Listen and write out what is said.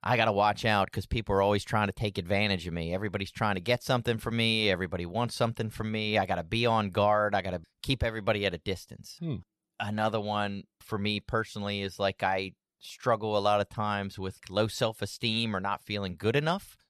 I got to watch out cuz people are always trying to take advantage of me. Everybody's trying to get something from me, everybody wants something from me. I got to be on guard, I got to keep everybody at a distance. Hmm. Another one for me personally is like I struggle a lot of times with low self-esteem or not feeling good enough.